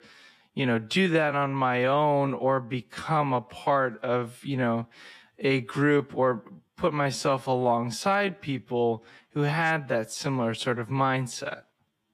you know, do that on my own or become a part of, you know, a group or put myself alongside people who had that similar sort of mindset.